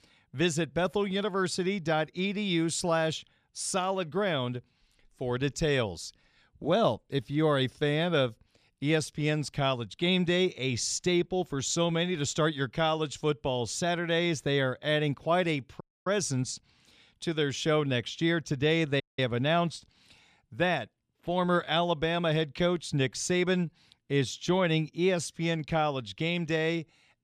Visit betheluniversity.edu solid ground for details well if you are a fan of espn's college game day a staple for so many to start your college football saturdays they are adding quite a presence to their show next year today they have announced that former alabama head coach nick saban is joining espn college game day